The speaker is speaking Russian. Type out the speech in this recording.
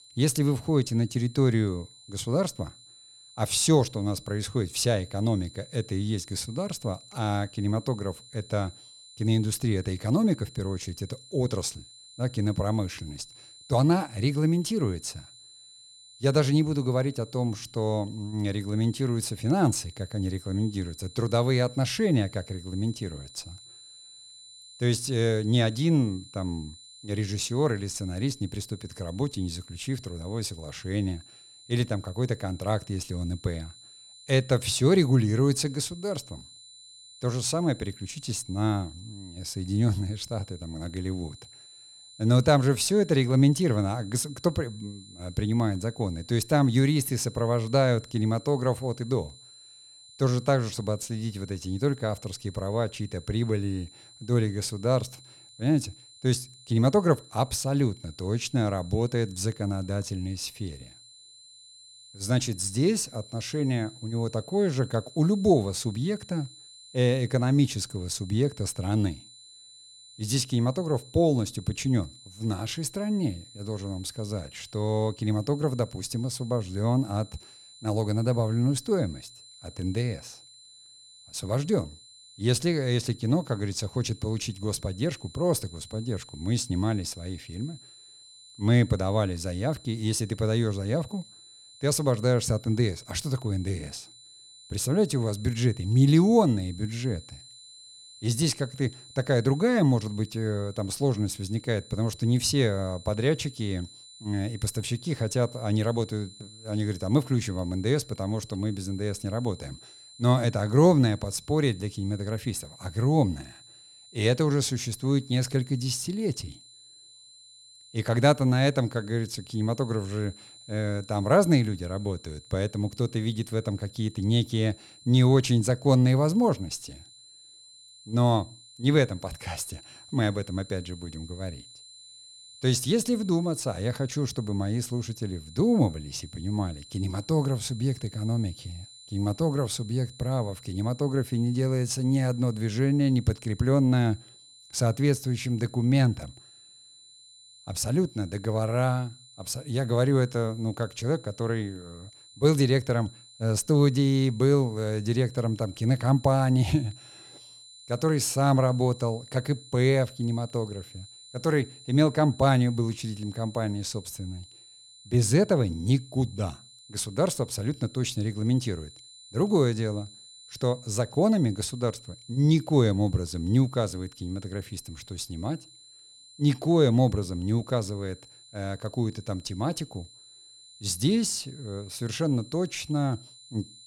если вы входите на территорию государства, а все, что у нас происходит, вся экономика, это и есть государство, а кинематограф ⁇ это киноиндустрия, это экономика в первую очередь, это отрасль, да, кинопромышленность, то она регламентируется. Я даже не буду говорить о том, что регламентируются финансы, как они регламентируются, трудовые отношения, как регламентируются. То есть ни один там, режиссер или сценарист не приступит к работе, не заключив трудовое соглашение или там какой-то контракт, если он ИП, это все регулируется государством. То же самое переключитесь на Соединенные Штаты, там на Голливуд, но там же все это регламентировано. А кто принимает законы? То есть там юристы сопровождают кинематограф от и до. Тоже так же, чтобы отследить вот эти не только авторские права, чьи-то прибыли, доли государств, Понимаете? То есть кинематограф абсолютно точно работает в законодательной сфере. Значит, здесь отношение у него такое же, как у любого субъекта, экономического субъекта страны. И здесь кинематограф полностью подчинен. В нашей стране, я должен вам сказать, что кинематограф, допустим, освобожден от налога на добавленную стоимость, от НДС. Освобожден. Если, если кино, как говорится, хочет получить господдержку, просто господдержку, мы снимали свои фильмы, мы подавали заявки, и если ты подаешь заявку ты освобождаешься от НДС. А что такое НДС? Представляете, у вас бюджеты, миллионные бюджеты. И здесь как-то такая другая, может быть, там сложность возникает, потому что не все подрядчики и поставщики хотят, они работают, они говорят, а мы включим вам НДС, потому что мы без НДС не работаем. Но это огромное подспорье для кинематографистов, огромное. И это уже существует несколько десятилетий. И когда-то на этом, как говорится, кинематограф же, э, там разные люди работают, поэтому кто-то видит в этом какие-то некие не очень законные возможности. Но не в этом подкасте мы об этом опять же будем говорить. То есть если вдуматься, а я хочу, чтобы мои слушатели вдумывались и понимали, кинематограф — субъект экономики, кинематограф — субъект права, в кинематографе не делается ни одно движение, не подкрепленное соответствующим документом. Абсолютно договора. Я говорю это ну, как человек, который был директором студии, был директором там, кинокомпании, который сам работал, как и в кинематографе, который имел компанию, был учредителем компании собственной. Без этого никуда. Государство абсолютно точно регламентирует. Другое дело, что законами государство никоим образом не указывает кинематографистам, что снимать никоим образом не указывает э, какую-то там тематику, здесь э, совершенно точно